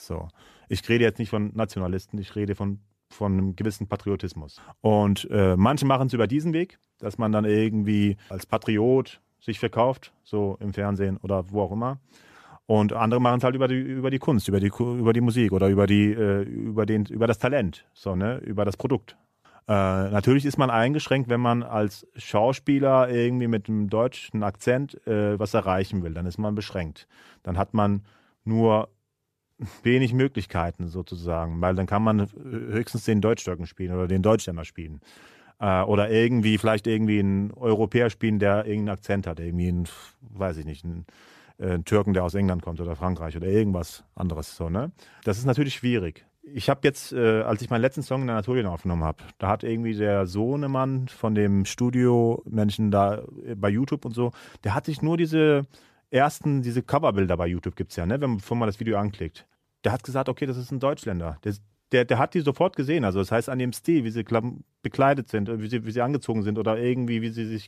so. Ich rede jetzt nicht von Nationalisten, ich rede von von einem gewissen Patriotismus. Und äh, manche machen es über diesen Weg, dass man dann irgendwie als Patriot sich verkauft, so im Fernsehen oder wo auch immer. Und andere machen es halt über die, über die Kunst, über die, über die Musik oder über, die, äh, über, den, über das Talent, so ne? Über das Produkt. Äh, natürlich ist man eingeschränkt, wenn man als Schauspieler irgendwie mit einem deutschen Akzent äh, was erreichen will. Dann ist man beschränkt. Dann hat man nur wenig Möglichkeiten sozusagen, weil dann kann man höchstens den deutsch spielen oder den Deutsch-Dämmer spielen. Oder irgendwie vielleicht irgendwie einen Europäer spielen, der irgendeinen Akzent hat. Irgendwie einen, weiß ich nicht, ein Türken, der aus England kommt oder Frankreich oder irgendwas anderes so. Ne? Das ist natürlich schwierig. Ich habe jetzt, als ich meinen letzten Song in der atelier aufgenommen habe, da hat irgendwie der Sohnemann von dem Studio, Menschen da bei YouTube und so, der hat sich nur diese Ersten diese Coverbilder bei YouTube gibt's ja, ne? Wenn man mal das Video anklickt, der hat gesagt, okay, das ist ein Deutschländer. Der, der, der, hat die sofort gesehen. Also das heißt an dem Stil, wie sie glaub, bekleidet sind, wie sie, wie sie angezogen sind oder irgendwie, wie sie sich